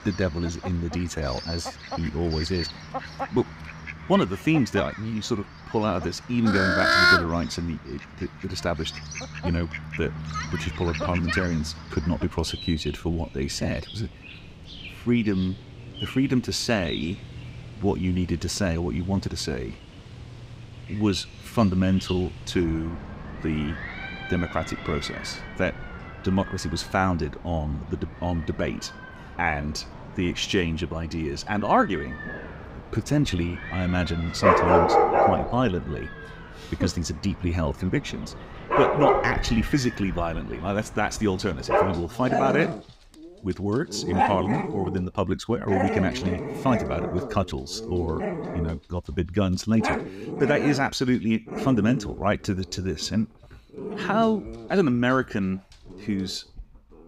the devil is in the detail, as he always is. But one of the themes that you sort of pull out of this, even going back to the Bill of Rights and the that established, you know, that British Parliamentarians could not be prosecuted for what they said it was freedom, the freedom to say what you needed to say, or what you wanted to say was fundamental to the democratic process that democracy was founded on the de- on debate and the exchange of ideas and arguing potentially i imagine sometimes quite violently because oh. these are deeply held convictions but not actually physically violently now that's that's the alternative right we will fight about it with words in parliament or within the public square or we can actually fight about it with cudgels or you know got the big guns later but that is absolutely fundamental right to the to this and how as an american who's